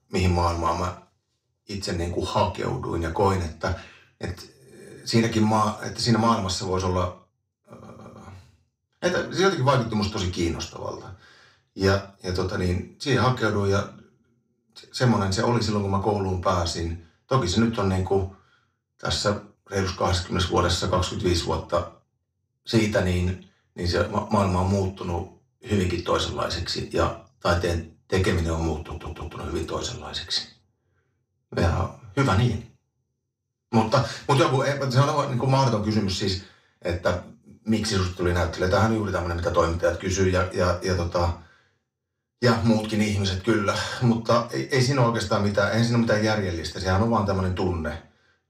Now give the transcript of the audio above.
mihin maailmaan itse niin kuin hakeuduin ja koin, että, että, siinäkin maa, että, siinä maailmassa voisi olla, että se vaikutti tosi kiinnostavalta. Ja, ja tota niin, siihen hakeuduin ja se, semmoinen se oli silloin, kun mä kouluun pääsin. Toki se nyt on niin tässä reilus 20 vuodessa, 25 vuotta siitä, niin, niin se maailma on muuttunut hyvinkin toisenlaiseksi ja taiteen tekeminen on muuttunut hyvin toisenlaiseksi. Ja hyvä niin. Mutta, mutta joku, sehän on vaan niin mahdoton kysymys siis, että miksi sinusta tuli näyttelijä. tähän on juuri tämmöinen, mitä toimittajat kysyy ja, ja, ja, tota, ja, muutkin ihmiset kyllä. Mutta ei, ei siinä ole oikeastaan mitään, eihän siinä ole mitään järjellistä. Sehän on vaan tämmöinen tunne.